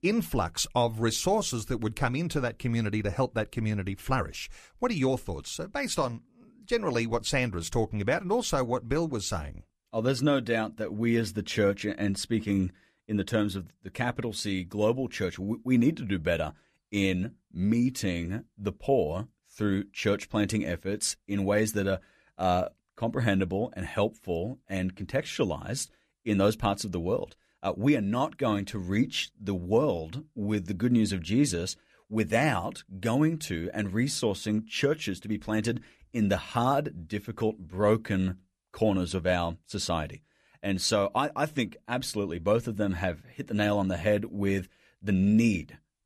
influx of resources that would come into that community to help that community flourish. What are your thoughts based on generally what Sandra's talking about and also what Bill was saying? Oh, there's no doubt that we, as the church, and speaking in the terms of the capital C global church, we need to do better in meeting the poor through church planting efforts in ways that are uh, comprehensible and helpful and contextualized in those parts of the world. Uh, we are not going to reach the world with the good news of Jesus without going to and resourcing churches to be planted in the hard, difficult, broken corners of our society. And so I, I think absolutely both of them have hit the nail on the head with the need.